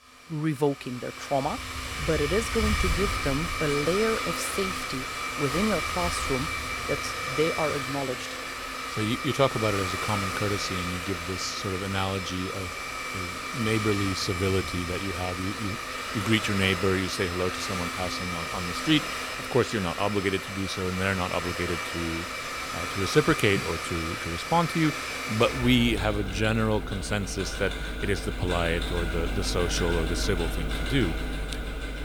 revoking their trauma. But it is going to give them a layer of safety within your classroom that they are acknowledged. So, you, you talk about it as a common courtesy, and you give this sort of analogy of sort of neighborly civility that you have. You, you, you greet your neighbor, you say hello to someone passing on, on the street. Of course, you're not obligated to do so, and they're not obligated to, uh, to reciprocate or to, to respond to you. But we have a general consensus that it is the polite or the, the social or the civil thing to do.